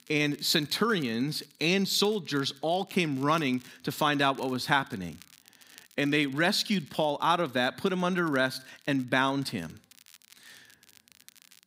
and centurions and soldiers all came running to find out what was happening. And they rescued Paul out of that, put him under arrest, and bound him.